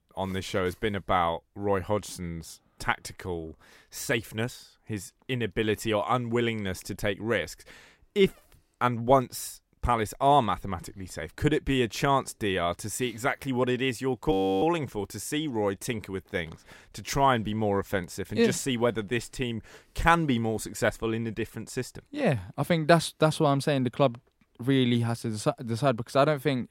on this show has been about Roy Hodgson's tactical safeness his inability or unwillingness to take risks if and once Palace are mathematically safe could it be a chance DR to see exactly what it is you're calling for to see Roy tinker with things to try and be more offensive and yeah. just see whether this team can be more successful in a different system yeah i think that's that's what i'm saying the club really has to deci- decide because i don't think